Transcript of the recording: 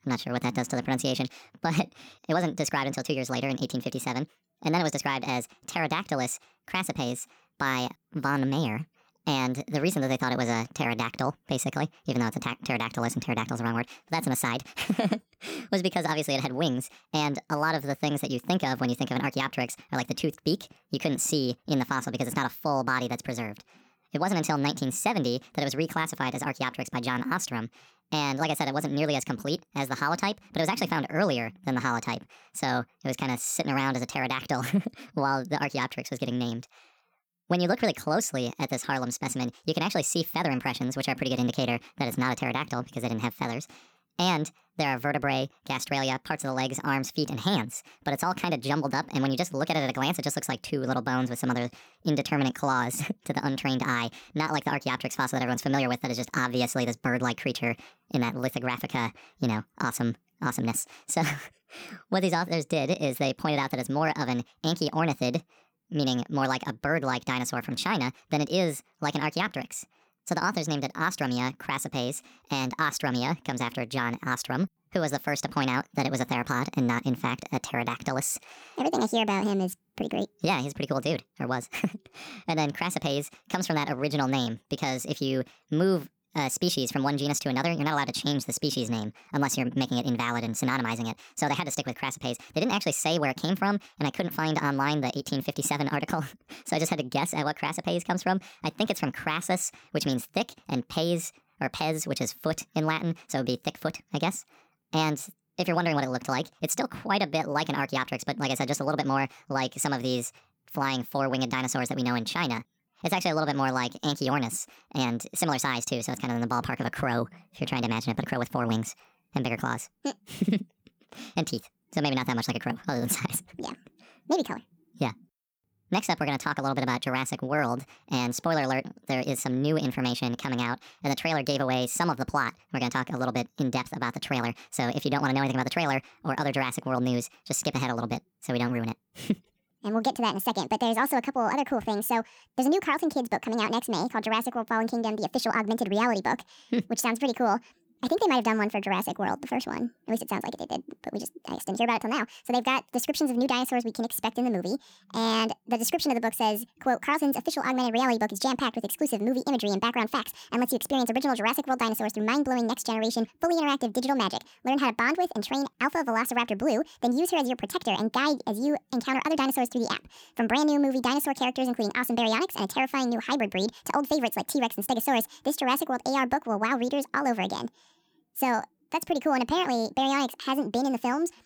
I'm not sure what that does to the pronunciation, but it wasn't described until two years later in 1857, and then it was described as Pterodactylus crassipes. By von Meyer, and the reason that they thought it was a pterodactyl, basically, even though it's a ta- pterodactylus, and pterodactyl is the wrong word, but that's an aside, was because obviously it had wings, and a lot of the things that you think of when you think of an Archaeopteryx are like the toothed beak you couldn't see in the fossil because it's not a full body that's preserved it wasn't until 1970 that it was reclassified as archaeopteryx by john ostrom and like i said it wasn't nearly as complete as the holotype but it was actually found earlier than the holotype so it was kind of sitting around as a pterodactyl while the archaeopteryx was getting named when you look really closely at this harlem specimen you can actually see feather impressions which are a pretty good indicator that it's not a pterodactyl because they didn't have feathers and there are vertebrae gastralia parts of the legs arms feet and hands but it's all kind of jumbled up and when you just look at it at a glance it just looks like two little bones with some other indeterminate claws to the untrained eye not like the archaeopteryx fossil that everyone's familiar with that is just obviously this bird-like creature in that lithographica you know awesome awesomeness so what these authors did is they pointed out that it's more of an ankyornithid, meaning more like a bird-like dinosaur from china, than it is like an archaeopteryx. so the authors named it ostromia crassipes, and ostromia comes after john ostrom, who was the first to point out that it was a theropod and not, in fact, a pterodactylus. everything i hear about him is pretty great. yeah, he's a pretty cool dude, or was. and then crassipes comes from that original name because if you move a species from one genus to another you're not allowed to change the species name unless you're making it invalid and synonymizing it so they had to stick with crassipes they didn't actually say where it came from and i couldn't find online the 1857 article so i just had to guess at what crassipes comes from i think it's from crassus which means thick and pays or pez, which is foot in Latin. So it would be thick foot, I guess. And if you're wondering what it looked like, it's still quite a bit like an Archaeopteryx, but like I said, just a little bit more like some of these flying four winged dinosaurs that we know in China. It's actually a little bit more like Anchiornis, and similar size, too. So it's kind of in the ballpark of a crow, if you're trying to imagine it, but a crow with four wings and bigger claws. And teeth. So maybe not that much like a crow other than size. Yeah. Maybe color. Yeah. Next up, we're going to talk a little bit about Jurassic World. And spoiler alert, there is some new information coming out. And the trailer gave away some of the plot. We're going to talk a little bit in depth about the trailer. So if you don't want to know anything about the trailer or other Jurassic World news, just skip ahead a little bit so we don't ruin it. And we'll get to that in a second, but there's also a couple other cool things. So, there's a new Carlton Kids book coming out next May called Jurassic World Fallen Kingdom: The Official Augmented Reality Book, hmm. which sounds pretty cool. I think they might have done one for Jurassic World, the first one. At least it sounds like it did, but we just I guess didn't hear about it till now. So they've got descriptions of new dinosaurs we can expect in the movie. And the description of the book says, quote, Carlton's official augmented reality book is jam packed with exclusive movie imagery and background facts and lets you experience original Jurassic World dinosaurs through mind blowing next generation, fully interactive digital magic. Learn how to bond with and train Alpha Velociraptor Blue, then use her as your protector and guide as you encounter other dinosaurs through the app. From brand new movie dinosaur characters, including awesome Baryonyx and a terrifying new hybrid breed, to old favorites like T Rex and Stegosaurus, this Jurassic World AR book will wow readers all over again. So that's pretty cool. And apparently, Baryonyx hasn't been in the films,